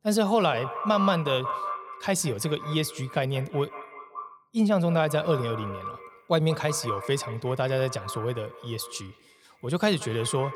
但是后来慢慢的开始有这个 ESG 概念。我印象中大概在二零二零年了。外面开始有非常多大家在讲所谓的 ESG，我就开始觉得说